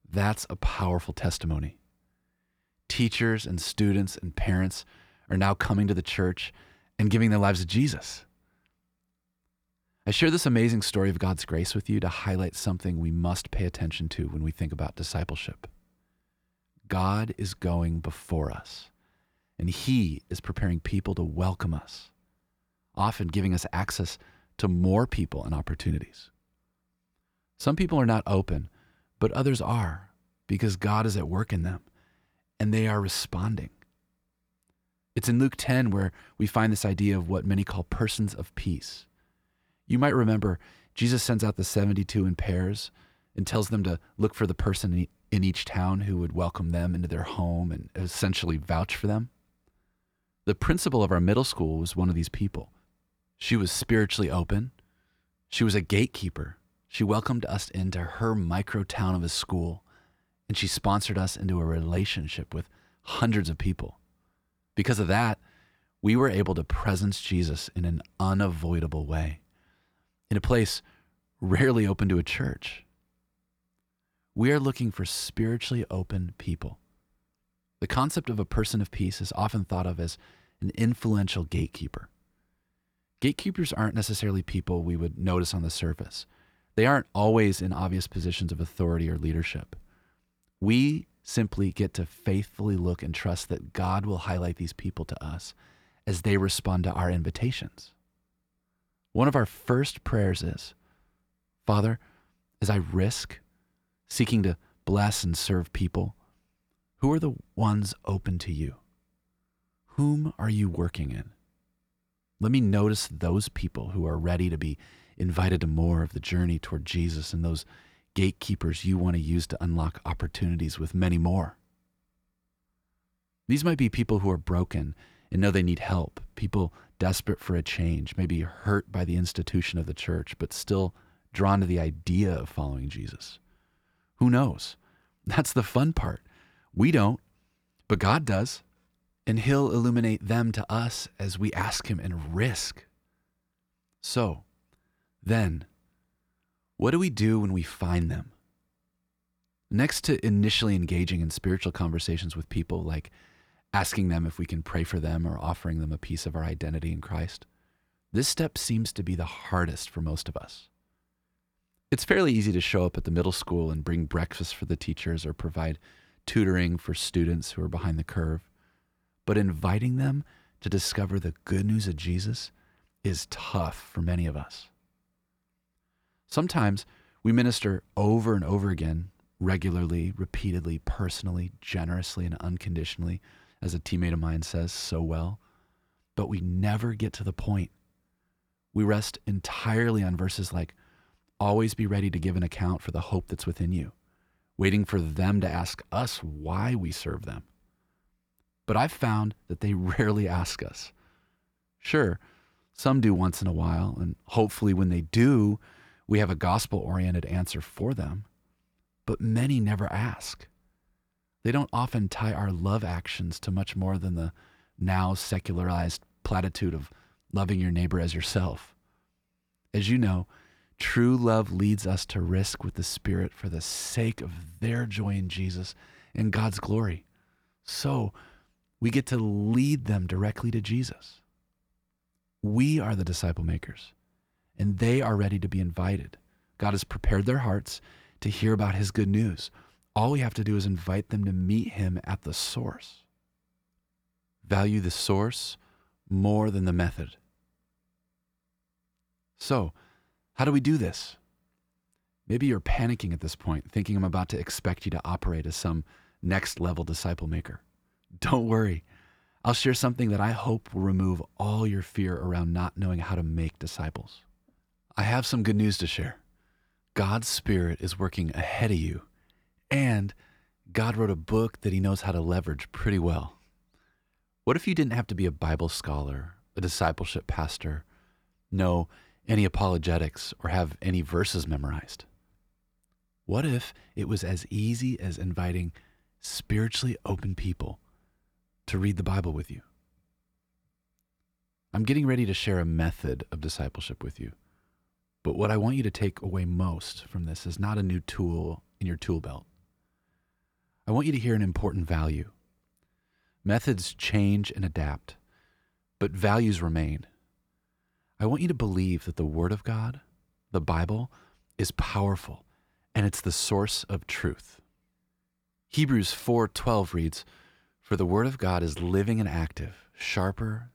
That's a powerful testimony. Teachers and students and parents are now coming to the church and giving their lives to Jesus. I share this amazing story of God's grace with you to highlight something we must pay attention to when we think about discipleship. God is going before us, and He is preparing people to welcome us, often giving us access to more people and opportunities. Some people are not open, but others are because God is at work in them. And they are responding. It's in Luke 10 where we find this idea of what many call persons of peace. You might remember Jesus sends out the 72 in pairs and tells them to look for the person in each town who would welcome them into their home and essentially vouch for them. The principal of our middle school was one of these people. She was spiritually open, she was a gatekeeper. She welcomed us into her micro town of a school. And she sponsored us into a relationship with hundreds of people. Because of that, we were able to presence Jesus in an unavoidable way, in a place rarely open to a church. We are looking for spiritually open people. The concept of a person of peace is often thought of as an influential gatekeeper. Gatekeepers aren't necessarily people we would notice on the surface, they aren't always in obvious positions of authority or leadership. We simply get to faithfully look and trust that God will highlight these people to us as they respond to our invitations. One of our first prayers is Father, as I risk seeking to bless and serve people, who are the ones open to you? Whom are you working in? Let me notice those people who are ready to be invited to more of the journey toward Jesus and those. Gatekeepers, you want to use to unlock opportunities with many more. These might be people who are broken and know they need help, people desperate for a change, maybe hurt by the institution of the church, but still drawn to the idea of following Jesus. Who knows? That's the fun part. We don't, but God does, and He'll illuminate them to us as we ask Him and risk. So then, what do we do when we find them? Next to initially engaging in spiritual conversations with people, like asking them if we can pray for them or offering them a piece of our identity in Christ, this step seems to be the hardest for most of us. It's fairly easy to show up at the middle school and bring breakfast for the teachers or provide tutoring for students who are behind the curve, but inviting them to discover the good news of Jesus is tough for many of us. Sometimes we minister over and over again, regularly, repeatedly, personally, generously, and unconditionally, as a teammate of mine says so well, but we never get to the point. We rest entirely on verses like always be ready to give an account for the hope that's within you, waiting for them to ask us why we serve them. But I've found that they rarely ask us. Sure, some do once in a while, and hopefully when they do, we have a gospel oriented answer for them, but many never ask. They don't often tie our love actions to much more than the now secularized platitude of loving your neighbor as yourself. As you know, true love leads us to risk with the Spirit for the sake of their joy in Jesus and God's glory. So we get to lead them directly to Jesus. We are the disciple makers. And they are ready to be invited. God has prepared their hearts to hear about his good news. All we have to do is invite them to meet him at the source. Value the source more than the method. So, how do we do this? Maybe you're panicking at this point, thinking I'm about to expect you to operate as some next level disciple maker. Don't worry, I'll share something that I hope will remove all your fear around not knowing how to make disciples. I have some good news to share. God's Spirit is working ahead of you, and God wrote a book that He knows how to leverage pretty well. What if you didn't have to be a Bible scholar, a discipleship pastor, know any apologetics, or have any verses memorized? What if it was as easy as inviting spiritually open people to read the Bible with you? I'm getting ready to share a method of discipleship with you. But what I want you to take away most from this is not a new tool in your tool belt. I want you to hear an important value. Methods change and adapt, but values remain. I want you to believe that the word of God, the Bible, is powerful and it's the source of truth. Hebrews 4:12 reads, "For the word of God is living and active, sharper